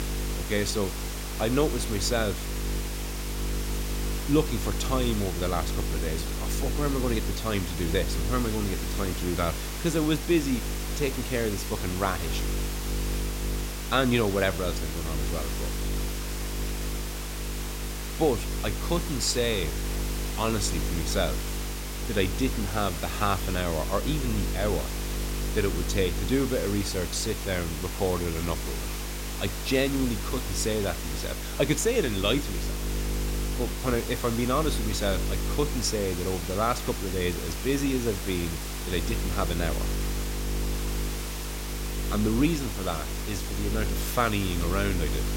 Okay, so I noticed myself looking for time over the last couple of days. I was like, oh, fuck, where am I going to get the time to do this? And where am I going to get the time to do that? Because I was busy taking care of this fucking rat issue. And, you know, whatever else I've gone on as well, of course. But I couldn't say, honestly, to myself, that I didn't have the half an hour or even the hour that it would take to do a bit of research, sit down, record it, and upload it. I genuinely couldn't say that to myself. I could say it in lie to myself, but when I, if I'm being honest with myself, I couldn't say that over the last couple of days, as busy as I've been, that I didn't have an hour. And the reason for that is for the amount of fannying around I do.